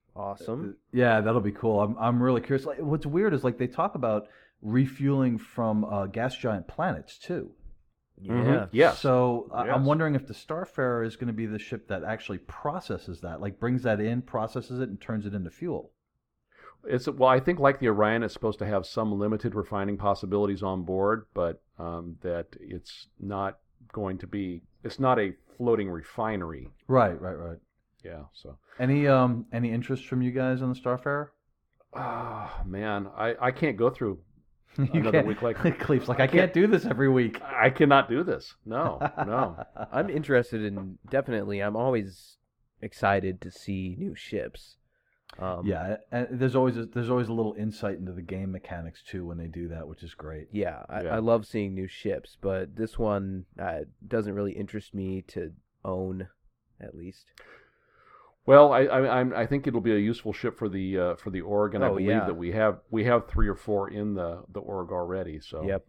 Awesome. Yeah, that'll be cool. I'm I'm really curious. Like, what's weird is like they talk about refueling from uh, gas giant planets too. Yeah. Mm-hmm. Yeah. So yes. I'm wondering if the Starfarer is going to be the ship that actually processes that, like brings that in, processes it, and turns it into fuel. It's well, I think like the Orion is supposed to have some limited refining possibilities on board, but um, that it's not going to be. It's not a floating refinery. Right. Right. Right. Yeah, so. Any um any interest from you guys on the Starfarer? Oh man, I I can't go through you another <can't>. week like like, I, I can't, can't do this every week. I cannot do this. No, no. I'm interested in definitely I'm always excited to see new ships. Um, yeah, and there's always a there's always a little insight into the game mechanics too when they do that, which is great. Yeah, I, yeah. I love seeing new ships, but this one uh, doesn't really interest me to own at least. Well, I, I, I, think it'll be a useful ship for the, uh, for the org. And oh, I believe yeah. that we have, we have three or four in the, the org already. So.